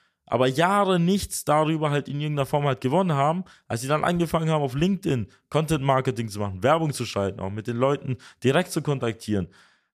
aber Jahre nichts darüber halt in irgendeiner Form halt gewonnen haben, als sie dann angefangen haben, auf LinkedIn Content Marketing zu machen, Werbung zu schalten, auch mit den Leuten direkt zu kontaktieren,